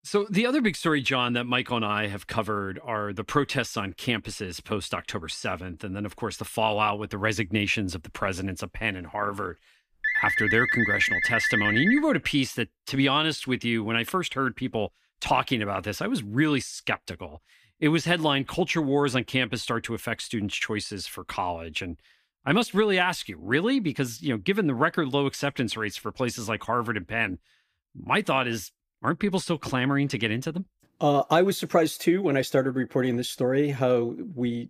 so the other big story John that Michael and I have covered are the protests on campuses post October seventh, and then of course the fallout with the resignations of the presidents of Penn and Harvard after their congressional testimony and you wrote a piece that to be honest with you when i first heard people talking about this i was really skeptical it was headlined culture wars on campus start to affect students choices for college and i must really ask you really because you know given the record low acceptance rates for places like harvard and penn my thought is aren't people still clamoring to get into them uh, i was surprised too when i started reporting this story how we